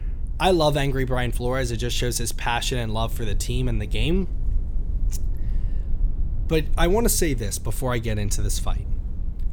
I love angry Brian Flores, it just shows his passion and love for the team and the game. But I want to say this before I get into this fight.